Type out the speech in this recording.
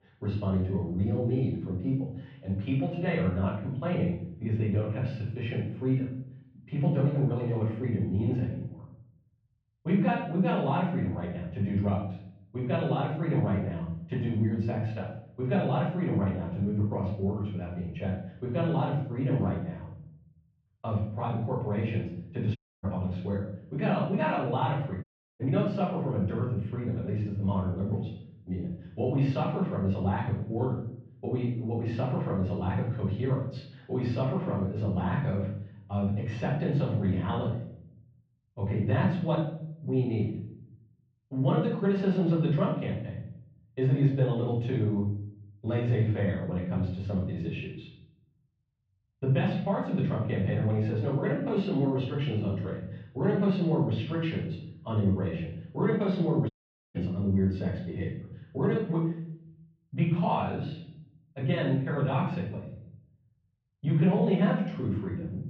responding to a real need from people. And people today are not complaining because they don't have sufficient freedom. People don't even really know what freedom means anymore. We've got we've got a lot of freedom right now to do drugs. We've got a lot of freedom right now to do weird sex stuff. We've got a lot of freedom right now to move across borders without being checked. We've got a lot of freedom right now of private corporations to destroy our public square. We got a, we got a lot of freedom, We don't suffer from a dearth of freedom at least as the modern liberals mean it. What we suffer from is a lack of order. What we what we suffer from is a lack of coherence. What we suffer from is a lack of Of acceptance of reality. Okay, that's what we need. One of the criticisms of the Trump campaign is that he's been a little too laissez faire when it comes to some of these issues. The best parts of the Trump campaign are when he says, no, we're going to impose some more restrictions on trade. We're going to impose some more restrictions on immigration. We're going to impose some more restrictions on the weird sex behavior. We're going to, because, again, paradoxically, you can only have true freedom.